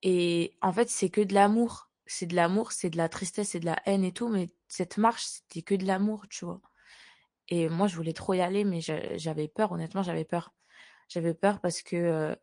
et en fait, c'est que de l'amour. C'est de l'amour, c'est de la tristesse, c'est de la haine et tout, mais cette marche, c'était que de l'amour, tu vois. Et moi, je voulais trop y aller, mais j'avais peur, honnêtement, j'avais peur. J'avais peur parce que